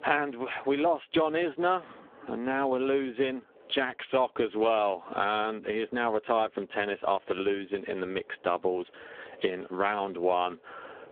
And we lost John Isner, and now we're losing Jack Sock as well. And he has now retired from tennis after losing in the mixed doubles in round one.